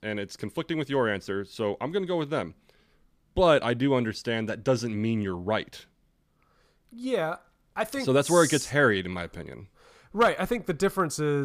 and it's conflicting with your answer so i'm going to go with them but i do understand that doesn't mean you're right yeah i think so that's where it gets harried in my opinion right i think the difference